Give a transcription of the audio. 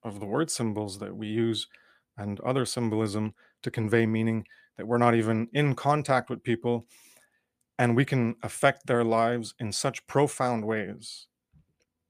of the word symbols that we use and other symbolism to convey meaning that we're not even in contact with people and we can affect their lives in such profound ways